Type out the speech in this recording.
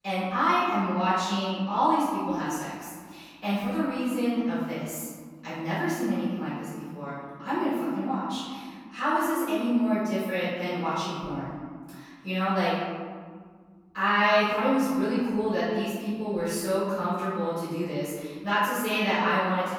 and I am watching all these people have sex. And for the reason of this, I've never seen anything like this before. I'm gonna fucking watch. How is this any more different than watching porn? You know, like, I thought it was really cool that these people were so comfortable to do this. Not to say that I wanted to